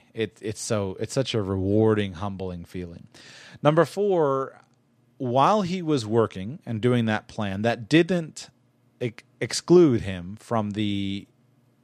It, it's so it's such a rewarding, humbling feeling. Number four, while he was working and doing that plan, that didn't ec- exclude him from the